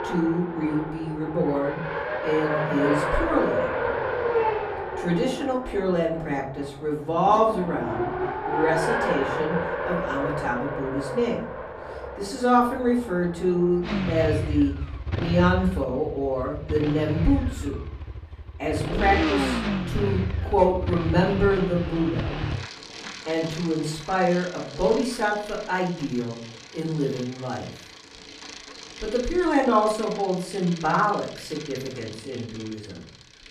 to re- be reborn in his Pure Land. Traditional Pure Land practice revolves around the recitation of Amitabha Buddha's name. This is often referred to as the Nianfo or the Nembutsu, as practice. To quote, remember the Buddha and to inspire a bodhisattva ideal in living life. But the Pure Land also holds symbolic significance in Buddhism,